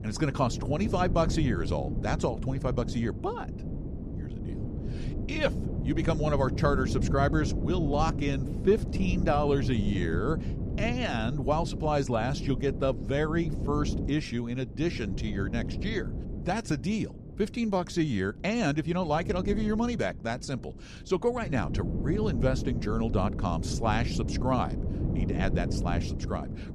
and it's going to cost 25 bucks a year is all that's all 25 bucks a year but here's a deal if you become one of our charter subscribers we'll lock in $15 a year and while supplies last you'll get the very first issue in addition to your next year that's a deal 15 bucks a year and if you don't like it i'll give you your money back that simple so go right now to realinvestingjournal.com slash subscribe need to add that slash subscribe